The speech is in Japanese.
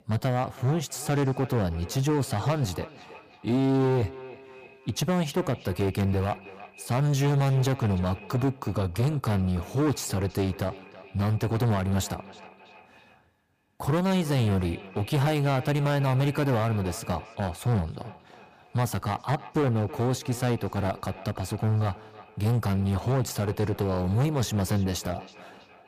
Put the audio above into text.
、または紛失されることは日常茶飯事で、ええー、一番ひどかった経験では、30万弱の MacBook が玄関に放置されていた、なんてこともありました。コロナ以前より置き配が当たり前のアメリカではあるのですが、あ,あ、そうなんだ。まさか Apple の公式サイトから買ったパソコンが玄関に放置されてるとは思いもしませんでした。